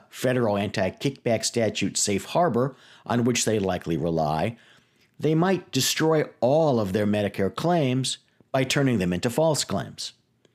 federal anti kickback statute safe harbor on which they likely rely, they might destroy all of their Medicare claims by turning them into false claims.